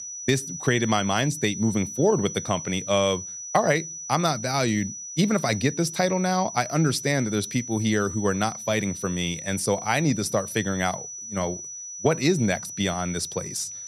this created my mind state moving forward with the company of all right i'm not valued even if i get this title now i understand that there's people here who are not fighting for me and so i need to start figuring out you know what is next beyond this place